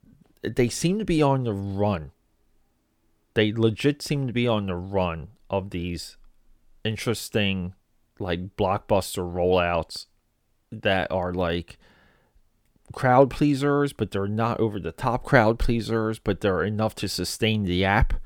seem to be on the run. They legit seem to be on the run of these interesting, like blockbuster rollouts that are like crowd pleasers, but they're not over the top crowd pleasers. But they're enough to sustain the app.